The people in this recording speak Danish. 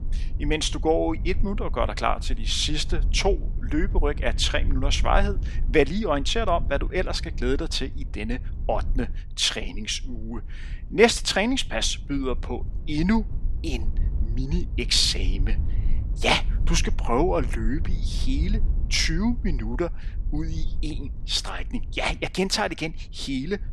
Imens du går over i et minut og gør dig klar til de sidste to løberyk af tre minutters vejhed, vær lige orienteret om, hvad du ellers skal glæde dig til i denne 8. træningsuge. Næste træningspas byder på endnu en mini-eksame. Ja, du skal prøve at løbe i hele 20 minutter ud i en strækning. Ja, jeg gentager det igen. Hele.